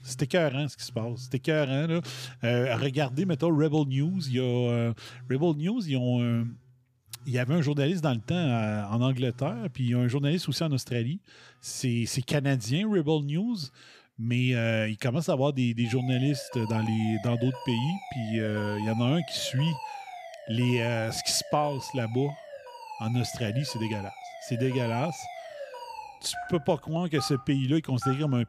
c'était cœur ce qui se passe. C'était cœur. Euh, regardez, mettons, Rebel News. Y a, euh, Rebel News, y ont. Il euh, y avait un journaliste dans le temps à, en Angleterre, puis il y a un journaliste aussi en Australie. C'est, c'est Canadien, Rebel News. Mais il euh, commence à avoir des, des journalistes dans, les, dans d'autres pays. Puis il euh, y en a un qui suit. Les, euh, ce qui se passe là-bas, en Australie, c'est dégueulasse. C'est dégueulasse. Tu peux pas croire que ce pays-là est considéré comme un